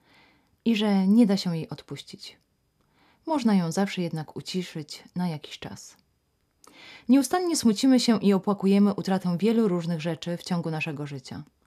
i że nie da się jej odpuścić. Można ją zawsze jednak uciszyć na jakiś czas. Nieustannie smucimy się i opłakujemy utratę wielu różnych rzeczy w ciągu naszego życia,